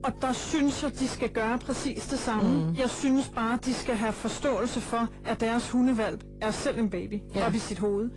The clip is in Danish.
Og der synes jeg, de skal gøre præcis det samme. Mm. Jeg synes bare, de skal have forståelse for, at deres hundevalp er selv en baby ja. op i sit hoved,